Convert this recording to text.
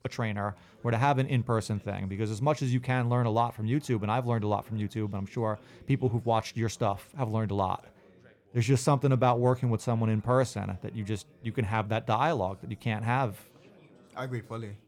a trainer or to have an in-person thing, because as much as you can learn a lot from YouTube, and I've learned a lot from YouTube, and I'm sure people who've watched your stuff have learned a lot. There's just something about working with someone in person that you just you can have that dialogue that you can't have. I agree fully.